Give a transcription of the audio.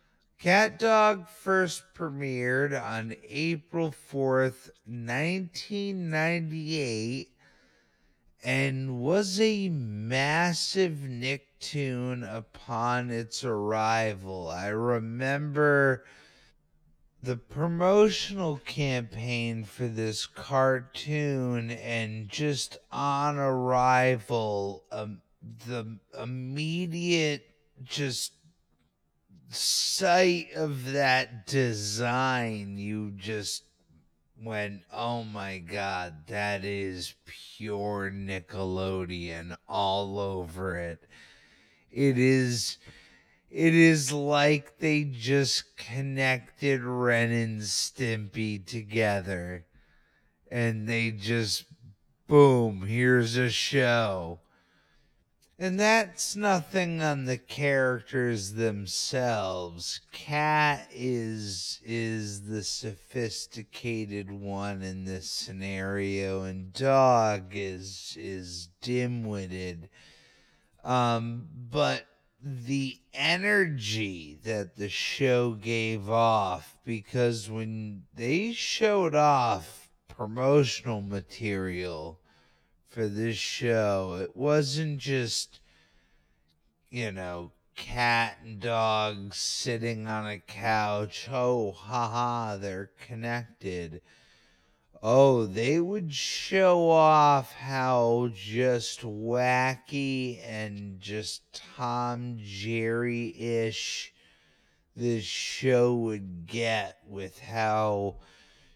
catdog first premiered on april 4th 1998 and was a massive nicktoon upon its arrival i remember the promotional campaign for this cartoon and just on arrival um, the immediate just sight of that design you just went oh my god that is pure nickelodeon all over it it is it is like they just connected ren and stimpy together and they just boom here's a show and that's nothing on the characters themselves cat is is the sophisticated one in this scenario and dog is is dimwitted um, but the energy that the show gave off because when they showed off promotional material for this show it wasn't just you know cat and dog sitting on a couch oh haha they're connected Oh, they would show off how just wacky and just Tom Jerry ish this show would get with how